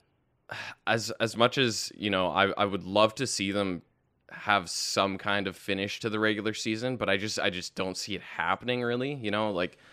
as as much as you know, I I would love to see them have some kind of finish to the regular season, but I just I just don't see it happening. Really, you know, like